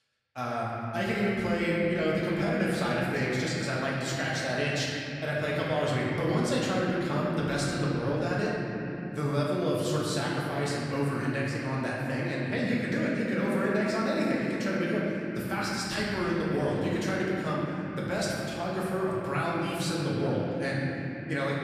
Um, I can even play you know the competitive side of things just because I like to scratch that itch and I play a couple hours a week. But once I try to become the best in the world at it, the level of sort of sacrifice and over indexing on that thing, and hey, you could do it. you could over index on anything. You can try to become the fastest typer in the world. You could try to become the best photographer of brown leaves in the world. and you know like